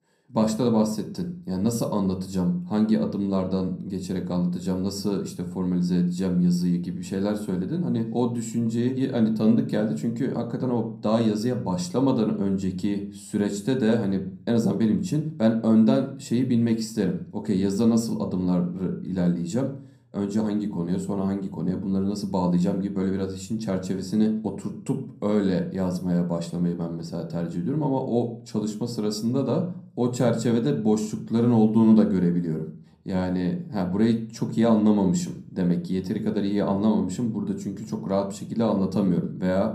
başta da bahsettin. Yani nasıl anlatacağım? Hangi adımlardan geçerek anlatacağım? Nasıl işte formalize edeceğim yazıyı gibi şeyler söyledin. Hani o düşünceyi hani tanıdık geldi. Çünkü hakikaten o daha yazıya başlamadan önceki süreçte de hani en azından benim için ben önden şeyi bilmek isterim. Okey yazıda nasıl adımları ilerleyeceğim? Önce hangi konuya sonra hangi konuya bunları nasıl bağlayacağım gibi böyle biraz işin çerçevesini oturtup öyle yazmaya başlamayı ben mesela tercih ediyorum. Ama o çalışma sırasında da o çerçevede boşlukların olduğunu da görebiliyorum. Yani he, burayı çok iyi anlamamışım. Demek ki yeteri kadar iyi anlamamışım burada çünkü çok rahat bir şekilde anlatamıyorum. Veya